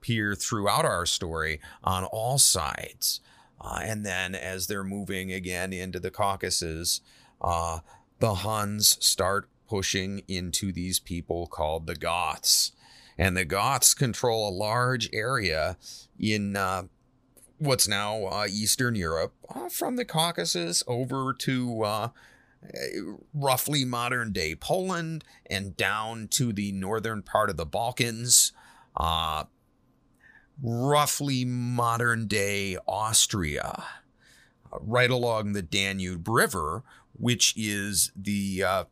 throughout our story on all sides. Uh, and then, as they're moving again into the Caucasus, uh, the Huns start pushing into these people called the Goths. And the Goths control a large area in uh, what's now uh, Eastern Europe, uh, from the Caucasus over to uh, roughly modern day Poland and down to the northern part of the Balkans, uh, roughly modern day Austria, uh, right along the Danube River. Which is the,